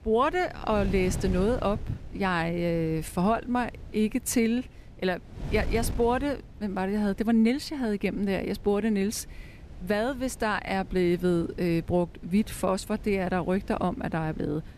og læste noget op. Jeg øh, forholdt mig ikke til, eller jeg, jeg spurgte, hvem var det, jeg havde? Det var Niels, jeg havde igennem der. Jeg spurgte Niels, hvad hvis der er blevet øh, brugt hvidt fosfor? Det er der rygter om, at der er blevet.